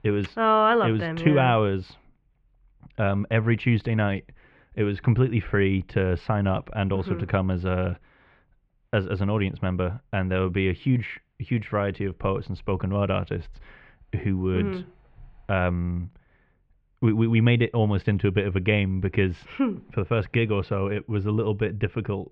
it was oh, I loved It was them, two yeah. hours um, every Tuesday night. It was completely free to sign up and also mm-hmm. to come as a as, as an audience member. And there would be a huge, huge variety of poets and spoken word artists who would. Mm-hmm. Um, we we made it almost into a bit of a game because for the first gig or so it was a little bit difficult